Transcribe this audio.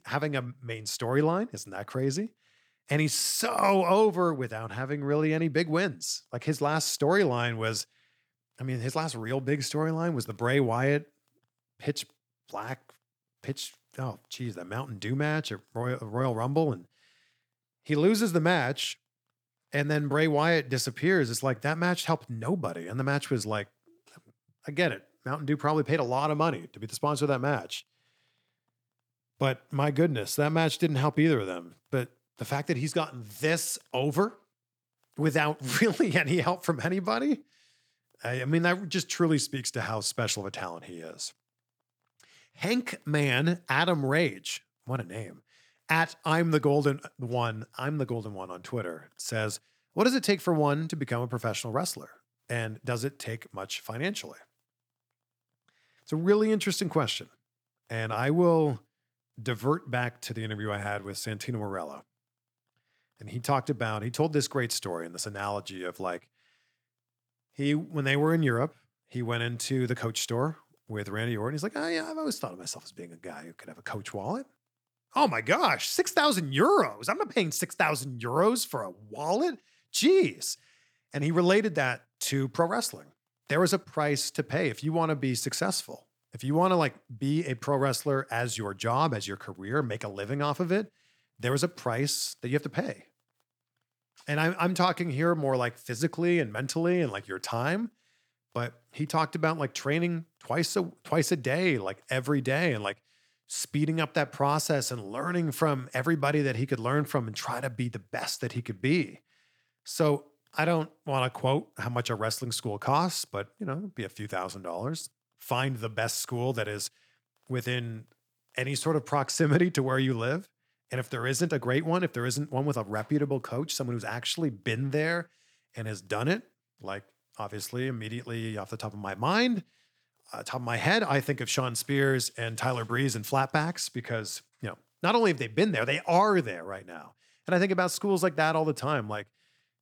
having a main storyline isn't that crazy and he's so over without having really any big wins like his last storyline was i mean his last real big storyline was the bray wyatt pitch black pitch oh geez, the mountain dew match a royal, royal rumble and he loses the match and then Bray Wyatt disappears. It's like that match helped nobody. And the match was like, I get it. Mountain Dew probably paid a lot of money to be the sponsor of that match. But my goodness, that match didn't help either of them. But the fact that he's gotten this over without really any help from anybody, I mean, that just truly speaks to how special of a talent he is. Hank Man, Adam Rage, what a name. At I'm the Golden One, I'm the Golden One on Twitter it says, What does it take for one to become a professional wrestler? And does it take much financially? It's a really interesting question. And I will divert back to the interview I had with Santino Morello. And he talked about, he told this great story and this analogy of like he, when they were in Europe, he went into the coach store with Randy Orton. He's like, oh, yeah, I've always thought of myself as being a guy who could have a coach wallet oh my gosh 6000 euros i'm not paying 6000 euros for a wallet jeez and he related that to pro wrestling there is a price to pay if you want to be successful if you want to like be a pro wrestler as your job as your career make a living off of it there is a price that you have to pay and i'm, I'm talking here more like physically and mentally and like your time but he talked about like training twice a twice a day like every day and like Speeding up that process and learning from everybody that he could learn from and try to be the best that he could be. So, I don't want to quote how much a wrestling school costs, but you know, it'd be a few thousand dollars. Find the best school that is within any sort of proximity to where you live. And if there isn't a great one, if there isn't one with a reputable coach, someone who's actually been there and has done it, like obviously immediately off the top of my mind. Uh, top of my head, I think of Sean Spears and Tyler Breeze and flatbacks because you know, not only have they been there, they are there right now. And I think about schools like that all the time, like